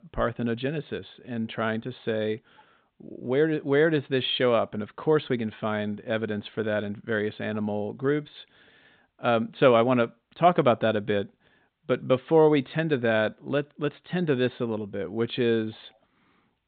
parthenogenesis and trying to say where where does this show up? And of course, we can find evidence for that in various animal groups. Um, so I want to talk about that a bit. But before we tend to that, let let's tend to this a little bit, which is.